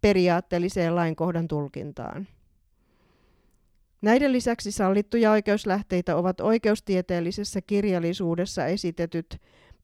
Periaatteelliseen lainkohdan tulkintaan. Näiden lisäksi sallittuja oikeuslähteitä ovat oikeustieteellisessä kirjallisuudessa esitetyt